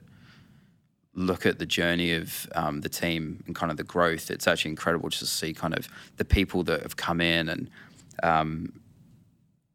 look at the journey of um, the team and kind of the growth it's actually incredible just to see kind of the people that have come in and um,